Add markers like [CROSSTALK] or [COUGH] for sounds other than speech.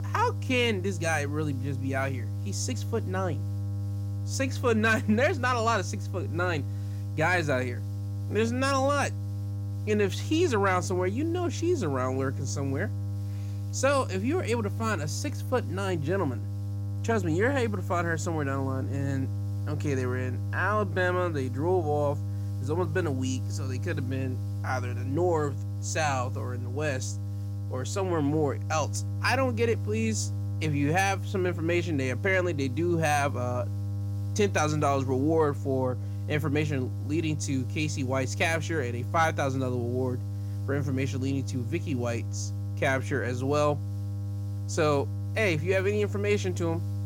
how can this guy really just be out here? He's six foot nine. Six foot nine. [LAUGHS] There's not a lot of six foot nine guys out here. There's not a lot. And if he's around somewhere, you know she's around working somewhere. So if you were able to find a six foot nine gentleman, trust me, you're able to find her somewhere down the line. And okay, they were in Alabama. They drove off. It's almost been a week, so they could have been either in the north, south, or in the west, or somewhere more else. I don't get it, please. If you have some information, they apparently they do have a ten thousand dollars reward for information leading to Casey White's capture, and a five thousand dollar reward for information leading to Vicky White's. Capture as well. So, hey, if you have any information to them,